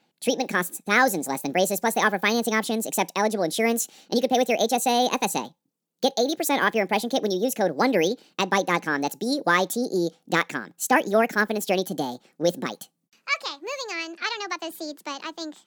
Treatment costs thousands less than braces. Plus, they offer financing options, accept eligible insurance, and you could pay with your HSA, FSA. Get eighty percent off your impression kit when you use code Wondery at byte That's b y t e dot com. Start your confidence journey today with Byte. Okay, moving on. I don't know about those seeds, but I think